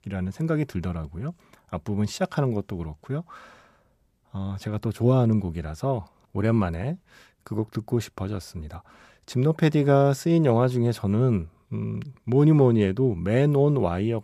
생각이 들더라고요. 앞부분 시작하는 것도 그렇고요 어, 제가 또 좋아하는 곡이라서 오랜만에 그곡 듣고 싶어졌습니다. 짐 노페디가 쓰인 영화 중에 저는 모니 음, 모니에도 맨온